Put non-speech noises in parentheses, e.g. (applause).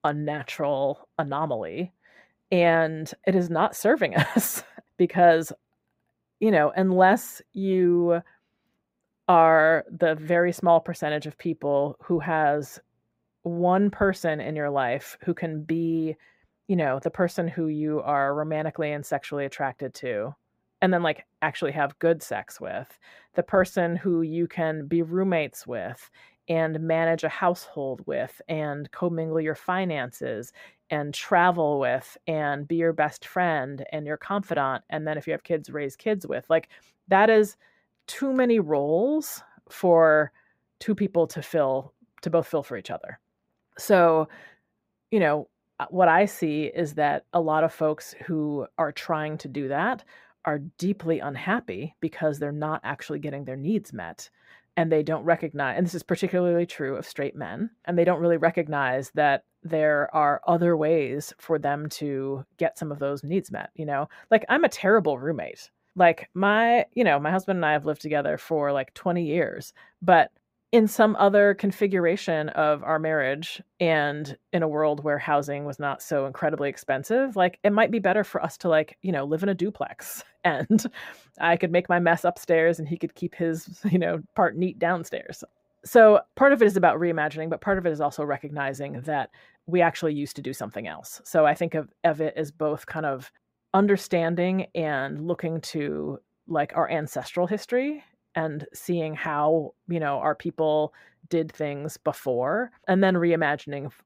unnatural anomaly and it is not serving us (laughs) because You know, unless you are the very small percentage of people who has one person in your life who can be, you know, the person who you are romantically and sexually attracted to, and then like actually have good sex with, the person who you can be roommates with. And manage a household with and commingle your finances and travel with and be your best friend and your confidant. And then, if you have kids, raise kids with. Like, that is too many roles for two people to fill, to both fill for each other. So, you know, what I see is that a lot of folks who are trying to do that are deeply unhappy because they're not actually getting their needs met and they don't recognize and this is particularly true of straight men and they don't really recognize that there are other ways for them to get some of those needs met you know like i'm a terrible roommate like my you know my husband and i have lived together for like 20 years but in some other configuration of our marriage and in a world where housing was not so incredibly expensive like it might be better for us to like you know live in a duplex and (laughs) i could make my mess upstairs and he could keep his you know part neat downstairs so part of it is about reimagining but part of it is also recognizing that we actually used to do something else so i think of, of it as both kind of understanding and looking to like our ancestral history and seeing how you know our people did things before, and then reimagining